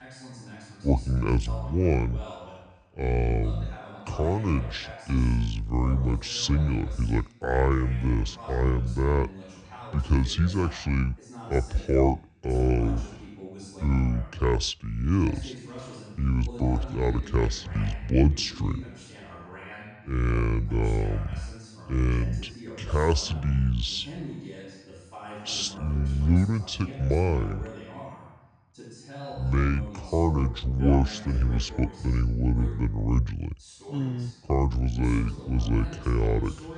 working as one. Um, Carnage is very much singular. He's like, I am this, I am that, because he's actually a part of who Cassidy is. He was birthed out of Cassidy's bloodstream. And, um, and Cassidy's. S- lunatic mind made carnage worse than he was than he would have been originally mm. carnage was a was a chaotic